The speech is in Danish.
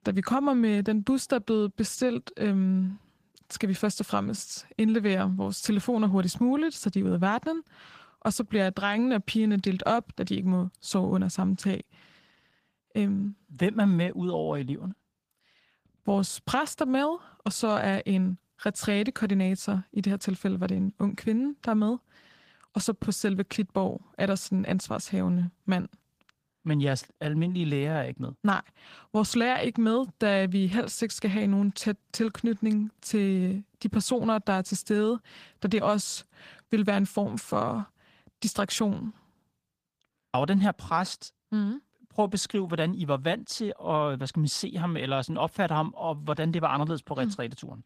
Da vi kommer med den bus, der er blevet bestilt, øhm, skal vi først og fremmest indlevere vores telefoner hurtigst muligt, så de er ud af verden. Og så bliver drengene og pigerne delt op, da de ikke må sove under samme tag. Øhm, Hvem er med udover eleverne? Vores præst er med, og så er en retrætekoordinator. I det her tilfælde var det en ung kvinde, der er med. Og så på selve Klitborg er der sådan en ansvarshavende mand. Men jeres almindelige lærer er ikke med? Nej, vores lærer er ikke med, da vi helst ikke skal have nogen tæt tilknytning til de personer, der er til stede, da det også vil være en form for distraktion. Og den her præst, mm. prøv at beskrive, hvordan I var vant til, og hvad skal man se ham, eller sådan opfatte ham, og hvordan det var anderledes på retsredeturen?